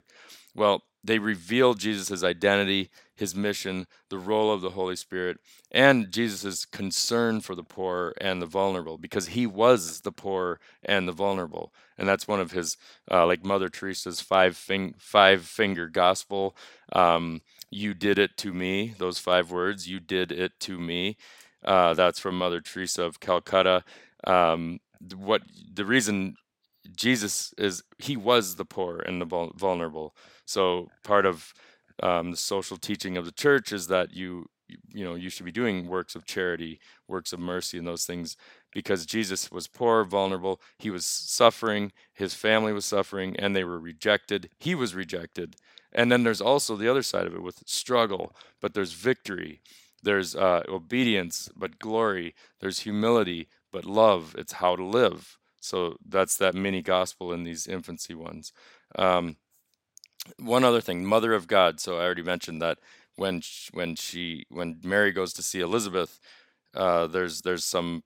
Well, they reveal Jesus's identity, his mission, the role of the Holy Spirit, and Jesus's concern for the poor and the vulnerable because he was the poor and the vulnerable. And that's one of his, uh, like Mother Teresa's five, fin- five finger gospel, um, You did it to me, those five words, You did it to me. Uh, that's from Mother Teresa of Calcutta. Um, what the reason Jesus is, he was the poor and the vulnerable. So, part of um, the social teaching of the church is that you, you know, you should be doing works of charity, works of mercy, and those things because Jesus was poor, vulnerable. He was suffering, his family was suffering, and they were rejected. He was rejected. And then there's also the other side of it with struggle, but there's victory, there's uh, obedience, but glory, there's humility. But love—it's how to live. So that's that mini gospel in these infancy ones. Um, one other thing: Mother of God. So I already mentioned that when she, when she when Mary goes to see Elizabeth, uh, there's there's some